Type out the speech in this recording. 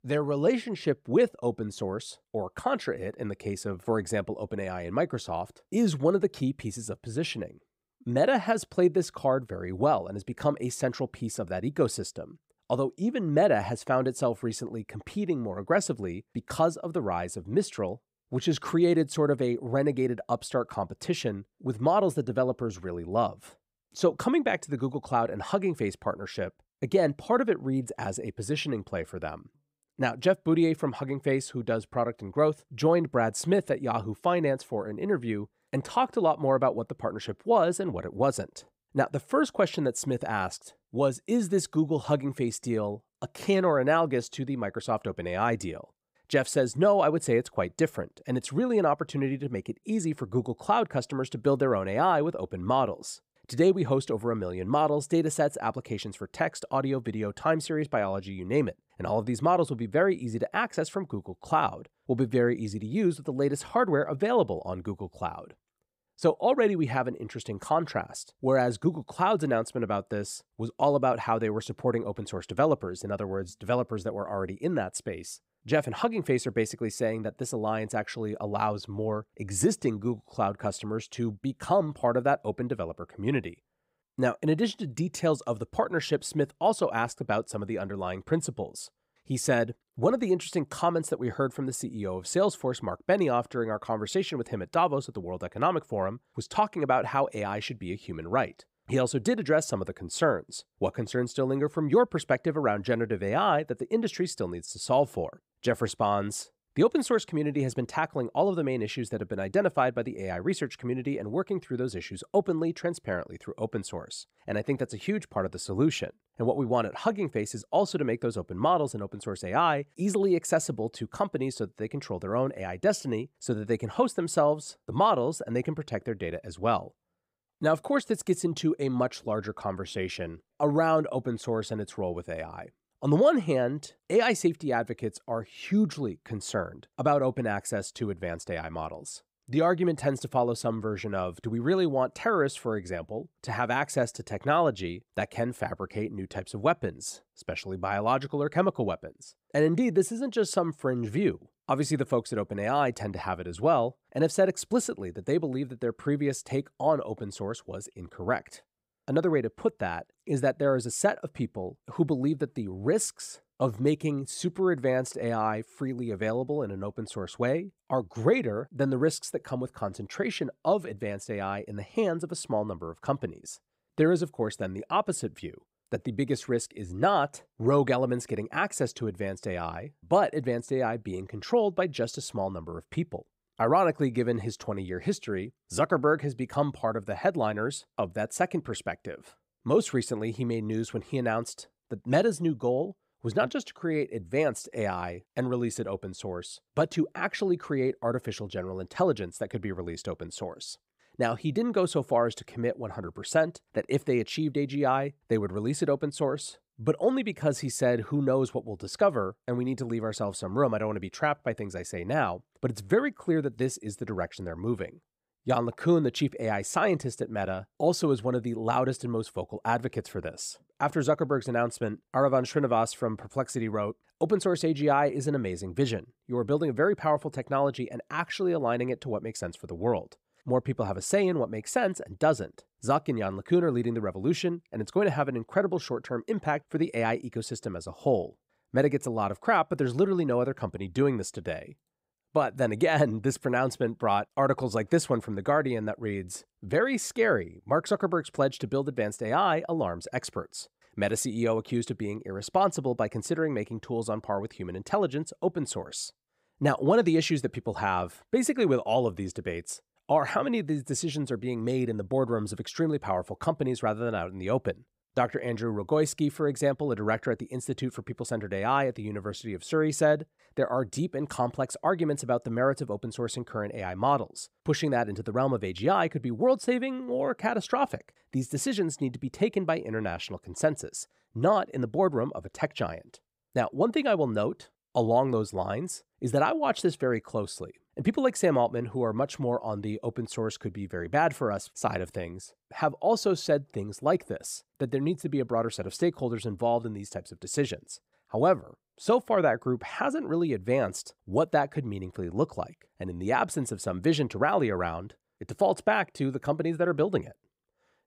their relationship with open source, or contra it in the case of, for example, OpenAI and Microsoft, is one of the key pieces of positioning. Meta has played this card very well and has become a central piece of that ecosystem although even meta has found itself recently competing more aggressively because of the rise of mistral which has created sort of a renegated upstart competition with models that developers really love so coming back to the google cloud and hugging face partnership again part of it reads as a positioning play for them now jeff boudier from hugging face who does product and growth joined brad smith at yahoo finance for an interview and talked a lot more about what the partnership was and what it wasn't now the first question that smith asked was is this google hugging face deal a can or analogous to the microsoft open ai deal jeff says no i would say it's quite different and it's really an opportunity to make it easy for google cloud customers to build their own ai with open models today we host over a million models datasets applications for text audio video time series biology you name it and all of these models will be very easy to access from google cloud will be very easy to use with the latest hardware available on google cloud so, already we have an interesting contrast. Whereas Google Cloud's announcement about this was all about how they were supporting open source developers, in other words, developers that were already in that space, Jeff and Hugging Face are basically saying that this alliance actually allows more existing Google Cloud customers to become part of that open developer community. Now, in addition to details of the partnership, Smith also asked about some of the underlying principles. He said, One of the interesting comments that we heard from the CEO of Salesforce, Mark Benioff, during our conversation with him at Davos at the World Economic Forum, was talking about how AI should be a human right. He also did address some of the concerns. What concerns still linger from your perspective around generative AI that the industry still needs to solve for? Jeff responds, the open source community has been tackling all of the main issues that have been identified by the AI research community and working through those issues openly, transparently through open source. And I think that's a huge part of the solution. And what we want at Hugging Face is also to make those open models and open source AI easily accessible to companies so that they control their own AI destiny, so that they can host themselves, the models, and they can protect their data as well. Now, of course, this gets into a much larger conversation around open source and its role with AI. On the one hand, AI safety advocates are hugely concerned about open access to advanced AI models. The argument tends to follow some version of do we really want terrorists, for example, to have access to technology that can fabricate new types of weapons, especially biological or chemical weapons? And indeed, this isn't just some fringe view. Obviously, the folks at OpenAI tend to have it as well and have said explicitly that they believe that their previous take on open source was incorrect. Another way to put that is that there is a set of people who believe that the risks of making super advanced AI freely available in an open source way are greater than the risks that come with concentration of advanced AI in the hands of a small number of companies. There is, of course, then the opposite view that the biggest risk is not rogue elements getting access to advanced AI, but advanced AI being controlled by just a small number of people. Ironically, given his 20 year history, Zuckerberg has become part of the headliners of that second perspective. Most recently, he made news when he announced that Meta's new goal was not just to create advanced AI and release it open source, but to actually create artificial general intelligence that could be released open source. Now, he didn't go so far as to commit 100% that if they achieved AGI, they would release it open source. But only because he said, who knows what we'll discover, and we need to leave ourselves some room. I don't want to be trapped by things I say now. But it's very clear that this is the direction they're moving. Jan LeCun, the chief AI scientist at Meta, also is one of the loudest and most vocal advocates for this. After Zuckerberg's announcement, Aravan Srinivas from Perplexity wrote Open source AGI is an amazing vision. You are building a very powerful technology and actually aligning it to what makes sense for the world. More people have a say in what makes sense and doesn't. Zuck and Jan LeCun are leading the revolution, and it's going to have an incredible short term impact for the AI ecosystem as a whole. Meta gets a lot of crap, but there's literally no other company doing this today. But then again, this pronouncement brought articles like this one from The Guardian that reads Very scary. Mark Zuckerberg's pledge to build advanced AI alarms experts. Meta CEO accused of being irresponsible by considering making tools on par with human intelligence open source. Now, one of the issues that people have, basically with all of these debates, are how many of these decisions are being made in the boardrooms of extremely powerful companies rather than out in the open? Dr. Andrew Rogoisky, for example, a director at the Institute for People Centered AI at the University of Surrey, said There are deep and complex arguments about the merits of open sourcing current AI models. Pushing that into the realm of AGI could be world saving or catastrophic. These decisions need to be taken by international consensus, not in the boardroom of a tech giant. Now, one thing I will note along those lines is that I watch this very closely. And people like Sam Altman, who are much more on the open source could be very bad for us side of things, have also said things like this that there needs to be a broader set of stakeholders involved in these types of decisions. However, so far, that group hasn't really advanced what that could meaningfully look like. And in the absence of some vision to rally around, it defaults back to the companies that are building it.